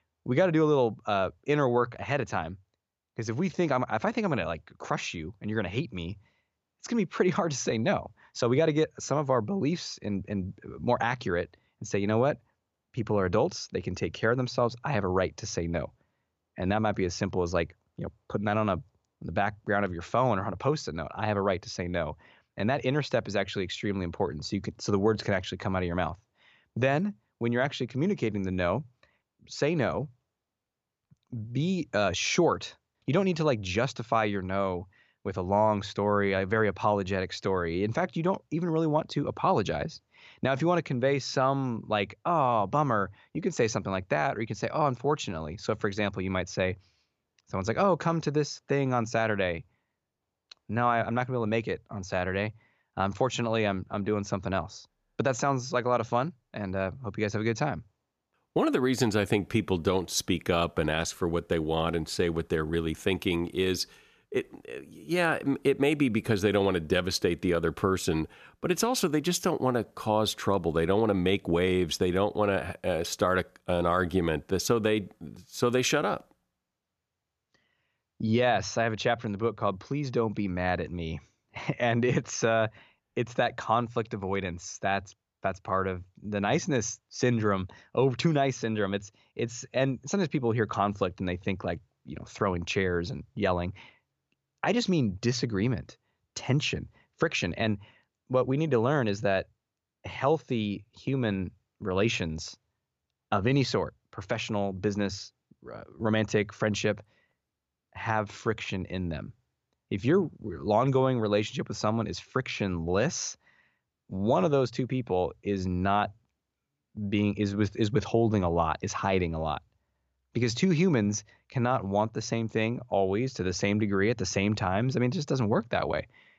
We gotta do a little uh, inner work ahead of time because if we think i'm, I'm going like to crush you and you're going to hate me, it's going to be pretty hard to say no. so we got to get some of our beliefs and in, in more accurate and say, you know, what? people are adults. they can take care of themselves. i have a right to say no. and that might be as simple as like, you know, putting that on, a, on the background of your phone or on a post-it note, i have a right to say no. and that interstep is actually extremely important. So, you can, so the words can actually come out of your mouth. then, when you're actually communicating the no, say no. be uh, short you don't need to like justify your no with a long story a very apologetic story in fact you don't even really want to apologize now if you want to convey some like oh bummer you can say something like that or you can say oh unfortunately so for example you might say someone's like oh come to this thing on saturday no I, i'm not going to be able to make it on saturday unfortunately I'm, I'm doing something else but that sounds like a lot of fun and I uh, hope you guys have a good time one of the reasons I think people don't speak up and ask for what they want and say what they're really thinking is it yeah it may be because they don't want to devastate the other person but it's also they just don't want to cause trouble they don't want to make waves they don't want to uh, start a, an argument so they so they shut up. Yes, I have a chapter in the book called Please Don't Be Mad at Me and it's uh it's that conflict avoidance. That's that's part of the niceness syndrome, over oh, too nice syndrome. It's it's and sometimes people hear conflict and they think like you know throwing chairs and yelling. I just mean disagreement, tension, friction. And what we need to learn is that healthy human relations of any sort, professional, business, r- romantic, friendship, have friction in them. If your long going relationship with someone is frictionless. One of those two people is not being is with is withholding a lot, is hiding a lot, because two humans cannot want the same thing always to the same degree at the same times. I mean, it just doesn't work that way,